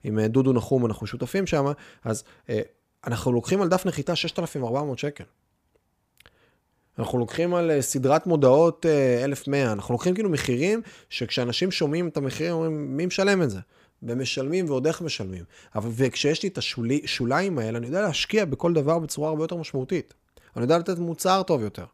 עם דודו נחום, אנחנו שותפים ש אנחנו לוקחים על דף נחיתה 6,400 שקל. אנחנו לוקחים על סדרת מודעות 1,100. אנחנו לוקחים כאילו מחירים, שכשאנשים שומעים את המחירים, אומרים, מי משלם את זה? ומשלמים ועוד איך משלמים. אבל, וכשיש לי את השוליים השולי, האלה, אני יודע להשקיע בכל דבר בצורה הרבה יותר משמעותית. אני יודע לתת מוצר טוב יותר.